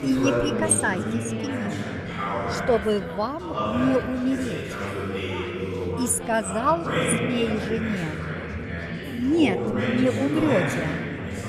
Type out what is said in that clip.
и не прикасайтесь к ним, чтобы вам не умереть. И сказал змей жене, нет, не умрете,